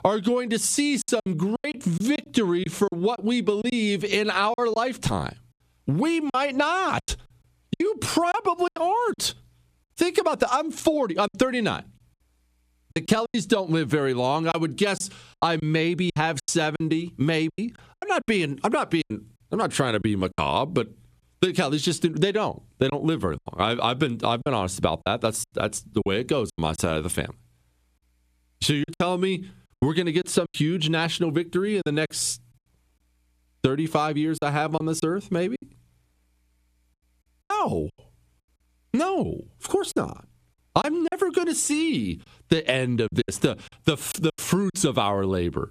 are going to see some great victory for what we believe in our lifetime. We might not. You probably aren't. Think about that. I'm 40. I'm 39. The Kellys don't live very long. I would guess I maybe have 70. Maybe I'm not being. I'm not being. I'm not trying to be macabre, but the Kellys just they don't. They don't live very long. I've been. I've been honest about that. That's that's the way it goes on my side of the family. So, you're telling me we're going to get some huge national victory in the next 35 years I have on this earth, maybe? No. No, of course not. I'm never going to see the end of this, the, the, the fruits of our labor.